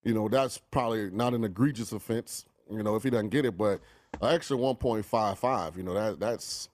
You know, that's probably not an egregious offense, you know, if he doesn't get it, but... Actually, one point five five. You know that that's,